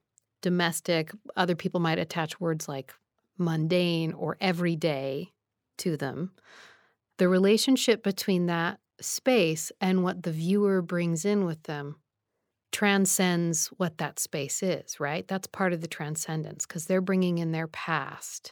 domestic other people might attach words like mundane or everyday to them the relationship between that space and what the viewer brings in with them transcends what that space is right that's part of the transcendence cuz they're bringing in their past